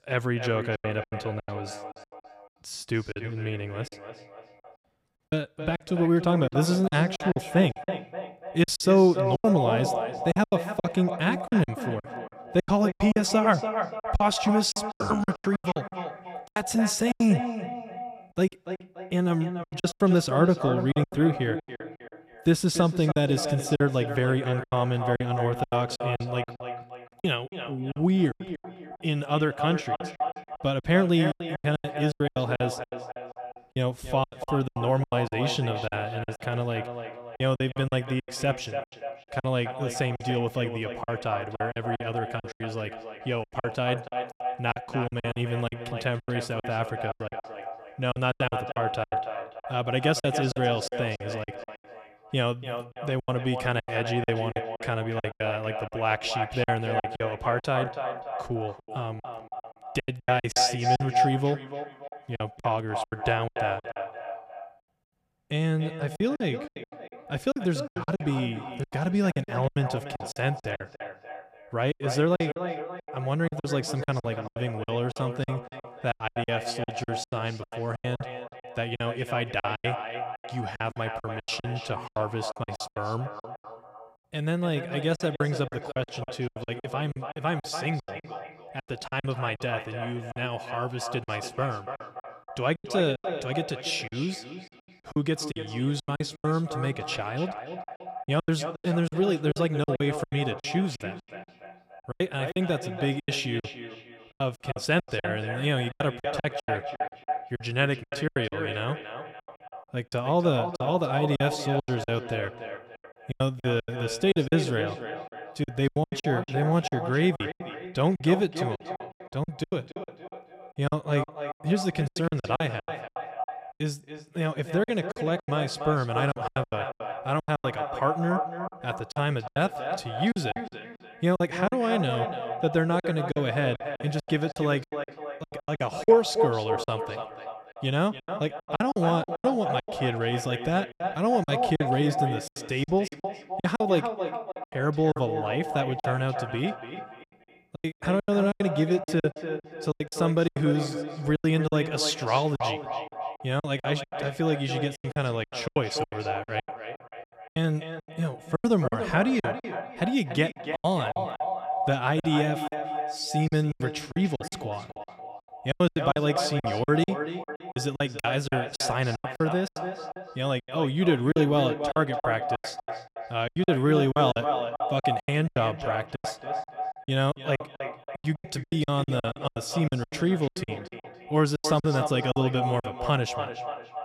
every joke I've made up until now is stupid and meaningless. But back to what we were talking about: this is an actual thing. Is so normalized they have a fucking acronym for it. They call it PSR—Posthumous Sperm Retrieval. That's insane. Like, and I'm just from this article reading through here, this is something that is considered like very uncommon, very unorthodox, and like, you know, weird in other countries. But apparently, kind of Israel has, you know, fought for the normalization of that. And it's kind of like, you know, they've been like the exception, kind of like the same deal with like the apartheid, where every other country is like, yo, apartheid. Not cool, man, even like contemporary South Africa is like, no, I'm not down with apartheid. Uh, but I guess that's Israel's thing, is like, you know, they wanna be kind of edgy, they wanna kinda be like uh like the black sheep there, and they're like, yo, apartheid, cool. Um dead guy semen retrieval, you know, poggers, we're down with that. And I feel like I feel like there's gotta be there's gotta be like an element of consent there, right? Is there like I'm wondering if there's like some kind of like living will or something that IDF soldiers sign beforehand that you know if I die you have my permission to harvest my sperm. And then like I guess that brings up the question too of like if I'm if I'm single at the time of my death and you've now harvested my sperm, do I get to do I get to choose who gets to use my sperm to make a child? You know, there's and there's really there's like no way for me to choose that right and i think that's a big issue of consent there and you know you got to protect your your genetic material you know like to all the to all the idf soldiers out there you know the the state of israel dude they want your they want your gravy don't give it to them don't do it you know like here's the concern that i have is you know if they're going to collect my sperm and i don't have a i don't have like a partner at the time of death to use it you know like how do I know that they're not going to go ahead and just give it to like like like a horse girl or something you know like I don't want I don't want my kid raised like that I don't want my kid raised in the stables you know how like terrible of a life that would turn out to be like how do I know they're not going to give it to to like somebody who's really into like astrology you know like I should, I feel like you should get some kind of like choice over that right and you know furthermore how do you how do you get on the IDF semen retrieval squad? You know, is it by like seniority? Is it like guys are signing up for this? You know, like oh, you did really well at target practice. Uh, you did really well at fucking hand job practice. You know, like you get to be on the on the semen retrieval team, or is this something that's like a little bit more of a punishment,